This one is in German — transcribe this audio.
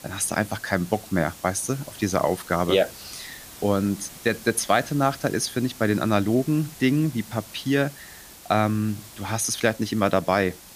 hast du einfach keinen Bock mehr, weißt du, auf diese Aufgabe. Ja. Und der, der zweite Nachteil ist finde ich bei den analogen Dingen wie Papier, ähm, du hast es vielleicht nicht immer dabei.